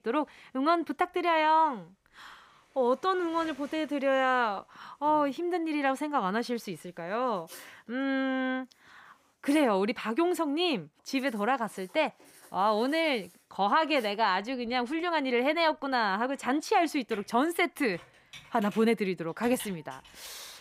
응원 부탁드려요 어떤 응원을 보태드려야 어, 힘든 일이라고 생각 안하실 수 있을까요 음... 그래요 우리 박용석님 집에 돌아갔을 때아 오늘 거하게 내가 아주 그냥 훌륭한 일을 해내었구나 하고 잔치할 수 있도록 전 세트 하나 보내드리도록 하겠습니다